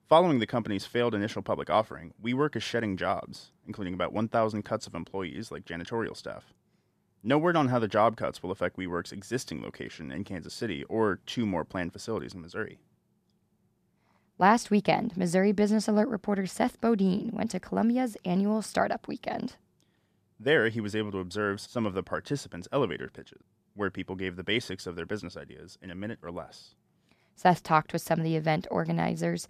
Following the company's failed initial public offering, WeWork is shedding jobs, including about 1,000 cuts of employees like janitorial staff. No word on how the job cuts will affect WeWork's existing location in Kansas City or two more planned facilities in Missouri. Last weekend, Missouri Business Alert reporter Seth Bodine went to Columbia's annual startup weekend. There, he was able to observe some of the participants' elevator pitches, where people gave the basics of their business ideas in a minute or less. Seth talked with some of the event organizers